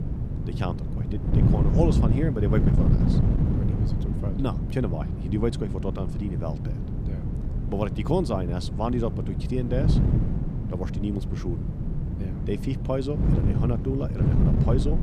Der kann das gar nicht. Der kann alles von hier, aber der weiß gar nicht, was das ist. Der weiß nicht, was ich dort fahre. Nein, der weiß gar nicht, was dort dann verdienen Welt yeah. but die sein, ist. Aber was ich dir sagen kann, ist, wenn die dort bei dir dann wird du niemals beschuldigt. Yeah. Der 5-Päuse oder der 100-Dollar oder der 100-Päuse,